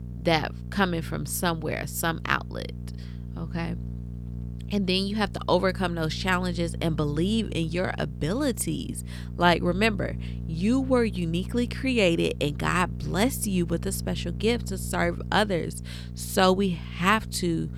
that coming from somewhere, some outlet, okay. And then you have to overcome those challenges and believe in your abilities. Like, remember, you were uniquely created, and God blessed you with a special gift to serve others. So, we have to